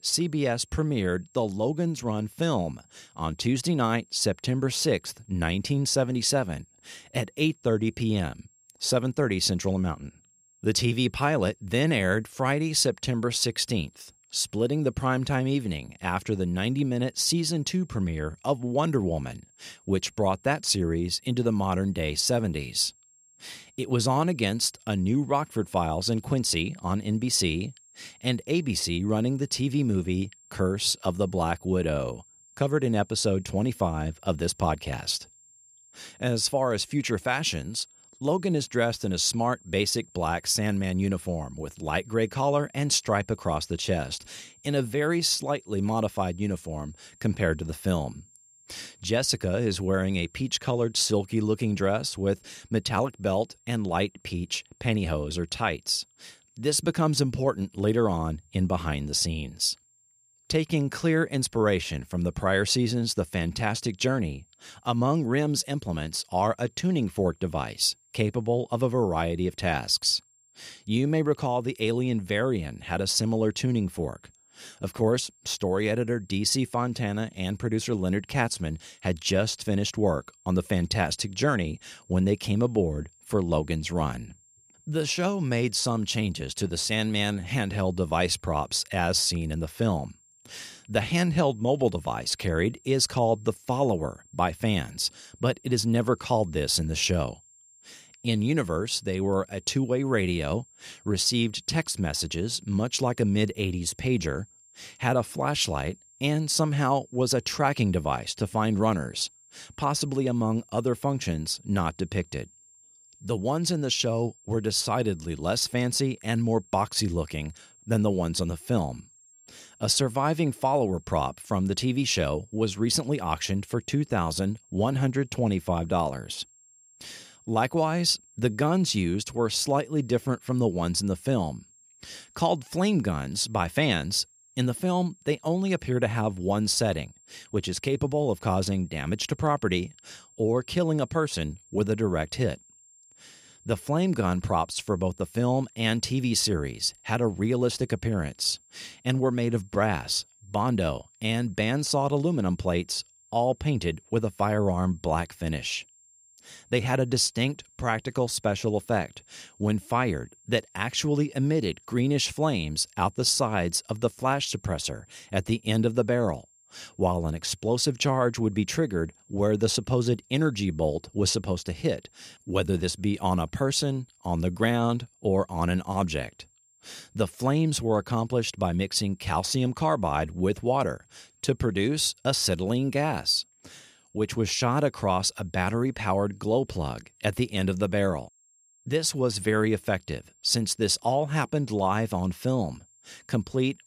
CBS premiered The Logan's Run film on Tuesday night, September 6th, 1977 at 8.30 p.m 7.30 central mountain the tv pilot then aired friday september 16th splitting the primetime evening after the 90-minute season 2 premiere of wonder woman which brought that series into the modern-day 70s it was on against a new rockford files in quincy on nbc and abc running the tv movie curse of the black widow covered in episode 25 of this podcast as far as future fashions logan is dressed in a smart basic black sandman uniform with light gray collar and stripe across the chest in a very slightly modified uniform compared to the film jessica is wearing a peach colored silky looking dress with metallic belt and light peach penny hose or tights this becomes important later on in behind the scenes Taking clear inspiration from the prior season's The Fantastic Journey, among RIM's implements are a tuning fork device capable of a variety of tasks. You may recall the Alien Varian had a similar tuning fork. Of course, story editor DC Fontana and producer Leonard Katzman had just finished work on The Fantastic Journey when they came aboard for Logan's Run. The show made some changes to the Sandman handheld device props as seen in the film. The handheld mobile device carried is called the Follower by fans, but it is never called this in the show. In universe, they were a two way radio, received text messages much like a mid eighties pager, had a flashlight, and somehow was a tracking device to find runners, possibly among other functions not depicted. The ones in the show were decidedly less fancy and more boxy looking than the ones on the film. A surviving follower prop from the TV show was recently auctioned for $2,125. Likewise, the guns used were slightly different from the ones in the film. Called flame guns by fans, in the film they only appear to have one setting, which is capable of causing damage to property or killing a person with a direct hit. The flame gun props for both the film and TV series had a realistic appearance and were made of brass, bondo, and band sawed aluminum plates, all painted with a firearm black finish. They had a distinct practical special effect when fired that actually emitted greenish flames out the sides of the flash suppressor at the end of the barrel. While an explosive charge would be triggered where the supposed energy bolt was supposed to hit, whether this be on a person, on the ground, or on an object. The flames were accomplished by mixing calcium carbide with water to produce acetylene gas, which was shot across a battery powered glow plug at the end of the barrel. This was very effective since this all happened live on film, complete